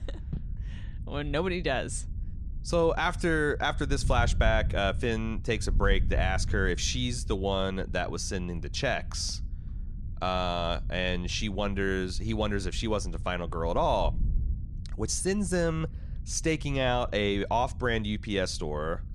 well, nobody does. So after after this flashback, uh, Finn takes a break to ask her if she's the one that was sending the checks, uh, and she wonders. He wonders if she wasn't the final girl at all, which sends them staking out a off-brand UPS store